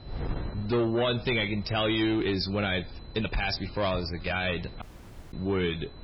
the one thing i can tell you is when i've in the past before i was a guide would